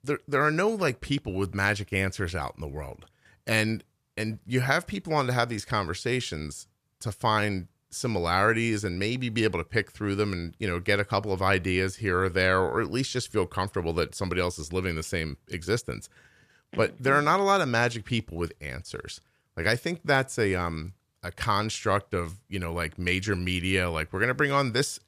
there there are no like people with magic answers out in the world. And and you have people on to have these conversations to find similarities and maybe be able to pick through them and you know get a couple of ideas here or there or at least just feel comfortable that somebody else is living the same existence but there are not a lot of magic people with answers like i think that's a um a construct of you know like major media like we're gonna bring on this